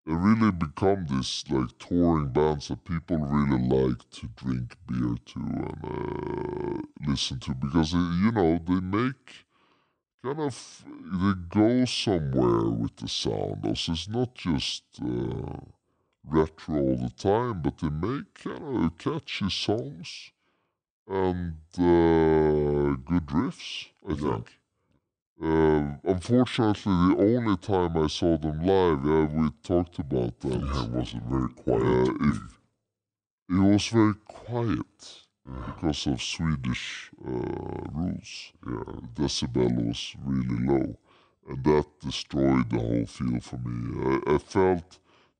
they really become these like touring bands that people really like to drink beer to and uh, listen to because you know they make kind of they go somewhere with the sound. Also, it's not just uh, retro all the time, but they make kind of catchy songs. And uh, good riffs, I think. Yeah. Uh, unfortunately, the only time I saw them live, yeah, we talked about that. Yeah, it, was a uh, if, it was very quiet. It was very quiet because of Swedish uh, rules. Yeah. The decibel was really low, and that destroyed the whole feel for me. I, I felt